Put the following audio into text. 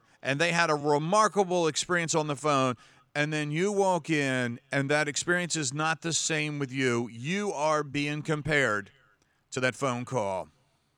And they had a remarkable experience on the phone, and then you walk in, and that experience is not the same with you. You are being compared to that phone call.